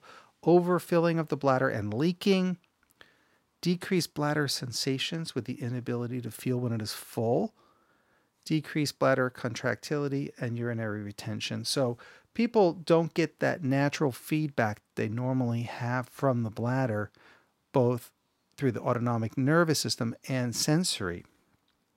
overfilling of the bladder and leaking decreased bladder sensations with the inability to feel when it is full decreased bladder contractility and urinary retention so People don't get that natural feedback they normally have from the bladder, both through the autonomic nervous system and sensory.